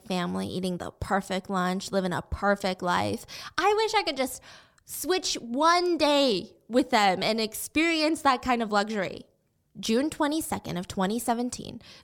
family eating the perfect lunch, living a perfect life. I wish I could just switch one day with them and experience that kind of luxury. June 22nd of 2017,